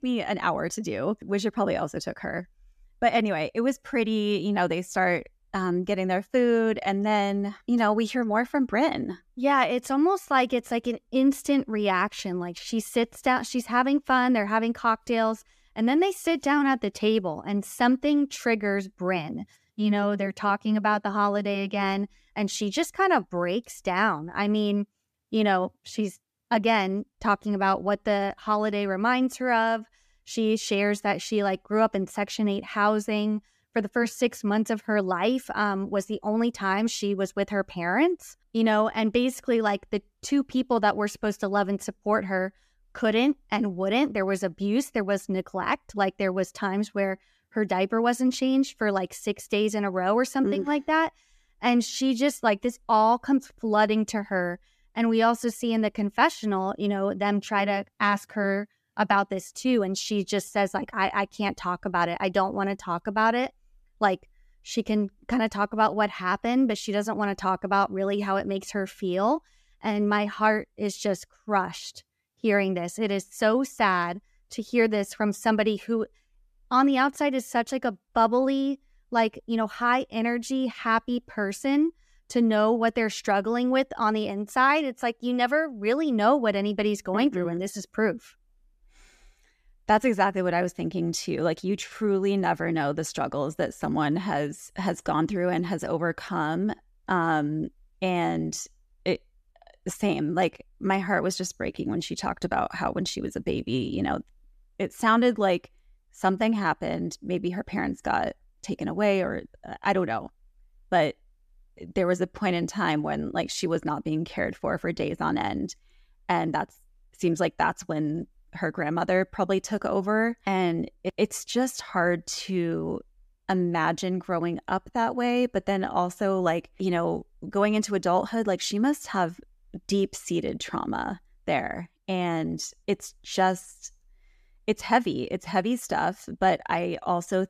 me an hour to do, which it probably also took her. But anyway, it was pretty. You know, they start. Um, getting their food. And then, you know, we hear more from Brynn. Yeah, it's almost like it's like an instant reaction. Like she sits down, she's having fun, they're having cocktails, and then they sit down at the table and something triggers Brynn. You know, they're talking about the holiday again and she just kind of breaks down. I mean, you know, she's again talking about what the holiday reminds her of. She shares that she like grew up in Section 8 housing for the first six months of her life um, was the only time she was with her parents you know and basically like the two people that were supposed to love and support her couldn't and wouldn't there was abuse there was neglect like there was times where her diaper wasn't changed for like six days in a row or something mm. like that and she just like this all comes flooding to her and we also see in the confessional you know them try to ask her about this too and she just says like i, I can't talk about it i don't want to talk about it like she can kind of talk about what happened but she doesn't want to talk about really how it makes her feel and my heart is just crushed hearing this it is so sad to hear this from somebody who on the outside is such like a bubbly like you know high energy happy person to know what they're struggling with on the inside it's like you never really know what anybody's going through and this is proof that's exactly what I was thinking too. Like you truly never know the struggles that someone has has gone through and has overcome. Um and it same. Like my heart was just breaking when she talked about how when she was a baby, you know, it sounded like something happened, maybe her parents got taken away or uh, I don't know. But there was a point in time when like she was not being cared for for days on end and that seems like that's when her grandmother probably took over. And it's just hard to imagine growing up that way. But then also, like, you know, going into adulthood, like, she must have deep seated trauma there. And it's just, it's heavy. It's heavy stuff. But I also